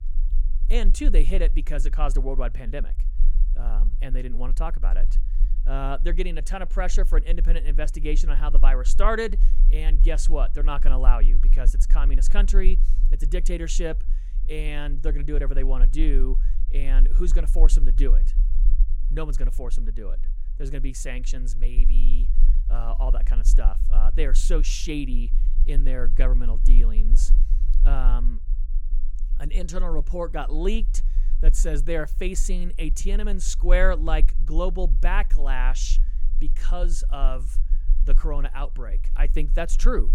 and two, they hid it because it caused a worldwide pandemic, um, and they didn't want to talk about it. Uh, they're getting a ton of pressure for an independent investigation on how the virus started and guess what they're not going to allow you because it's a communist country it's a dictatorship and they're going to do whatever they want to do and who's going to force them to do it no one's going to force them to do it there's going to be sanctions maybe uh, all that kind of stuff uh, they are so shady in their governmental dealings um, an internal report got leaked that says they are facing a Tiananmen Square-like global backlash because of the corona outbreak. I think that's true,